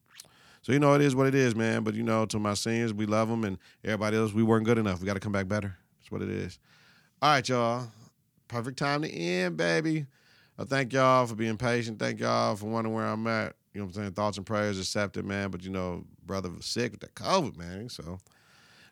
so, you know, it is what it is, man. But, you know, to my seniors, we love them. And everybody else, we weren't good enough. We got to come back better. That's what it is. All right, y'all. Perfect time to end, baby. I thank y'all for being patient. Thank y'all for wondering where I'm at. You know what I'm saying? Thoughts and prayers accepted, man. But you know, brother was sick with the COVID, man. So